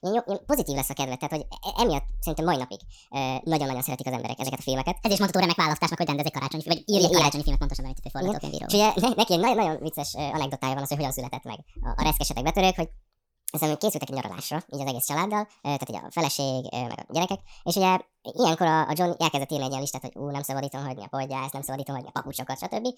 ilyen, jó, ilyen pozitív lesz a kedved, tehát hogy e- e- emiatt szerintem mai napig e- nagyon-nagyon szeretik az emberek ezeket a filmeket. Ez is mondható remek választásnak, hogy rendez egy karácsonyi fi- vagy írj egy é, karácsonyi élete... filmet pontosan be, mint a főforgatókönyvíró. És ugye ne- neki egy na- nagyon vicces anekdotája van az, hogy hogyan született meg a, a reszkesetek betörők, hogy Szerintem, készültek egy nyaralásra, így az egész családdal, tehát a feleség, meg a gyerekek, és ugye ilyenkor a John elkezdett írni egy ilyen listát, hogy ú, nem szabad hagyni a podja, ezt nem szabad hagyni a papucsokat, stb.